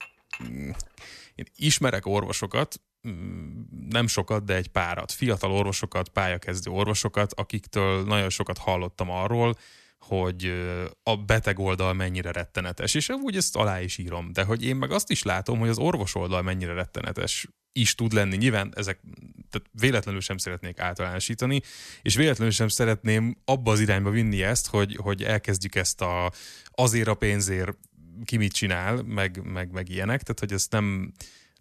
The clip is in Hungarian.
én ismerek orvosokat, nem sokat, de egy párat. Fiatal orvosokat, pályakezdő orvosokat, akiktől nagyon sokat hallottam arról, hogy a beteg oldal mennyire rettenetes, és úgy ezt alá is írom. De hogy én meg azt is látom, hogy az orvos oldal mennyire rettenetes is tud lenni, nyilván ezek. Tehát véletlenül sem szeretnék általánosítani, és véletlenül sem szeretném abba az irányba vinni ezt, hogy hogy elkezdjük ezt a azért a pénzért, ki mit csinál, meg, meg meg ilyenek. Tehát, hogy ezt nem